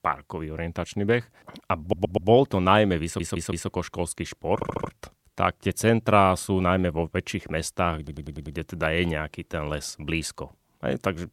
parkový orientačný beh. A bol to najmä vysokoškolský šport, tak tie centrá sú najmä vo väčších mestách, kde teda je nejaký ten les blízko. takže